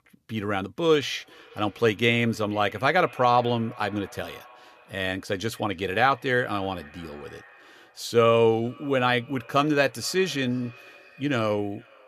beat around the bush. I don't play games. I'm like, if I got a problem, I'm going to tell you. And because I just want to get it out there and I want to deal with it. So when I would come to that decision, you know,